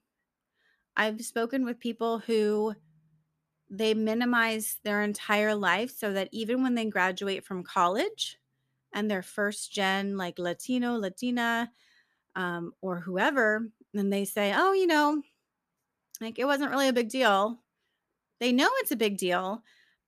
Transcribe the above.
I've spoken with people who they minimize their entire life so that even when they graduate from college and they're first gen, like Latino, Latina, um, or whoever, then they say, oh, you know, like it wasn't really a big deal. They know it's a big deal,